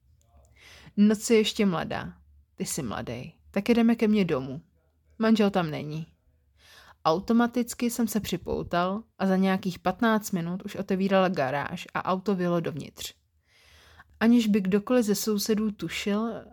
Noc je ještě mladá. Ty jsi mladý. Tak jdeme ke mně domů. Manžel tam není. Automaticky jsem se připoutal a za nějakých 15 minut už otevírala garáž a auto vyjelo dovnitř aniž by kdokoliv ze sousedů tušil,